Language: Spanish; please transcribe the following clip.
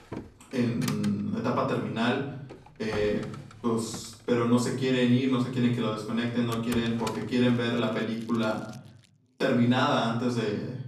en etapa terminal eh, pues, pero no se quieren ir, no se quieren que lo desconecten, no quieren porque quieren ver la película terminada antes de,